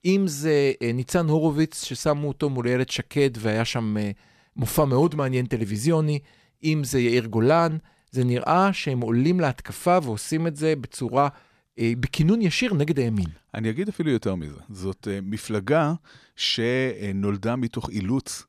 אם זה ניצן הורוביץ ששמו אותו מול איילת שקד והיה שם מופע מאוד מעניין טלוויזיוני, אם זה יאיר גולן, זה נראה שהם עולים להתקפה ועושים את זה בצורה, בכינון ישיר נגד הימין. אני אגיד אפילו יותר מזה, זאת מפלגה שנולדה מתוך אילוץ.